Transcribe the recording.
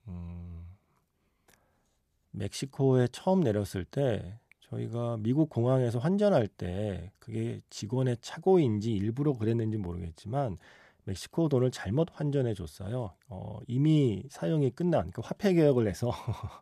음... 멕시코에 처음 내렸을 때. 저희가 미국 공항에서 환전할 때 그게 직원의 착오인지 일부러 그랬는지 모르겠지만 멕시코 돈을 잘못 환전해 줬어요 어, 이미 사용이 끝난 그러니까 화폐 개혁을 해서